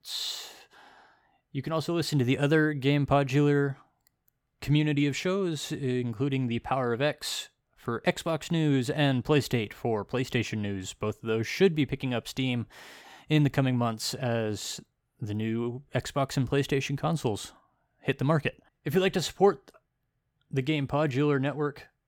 you can also listen to the other gamepodular community of shows including the power of x for xbox news and playstate for playstation news both of those should be picking up steam in the coming months as the new xbox and playstation consoles hit the market if you'd like to support the gamepodular network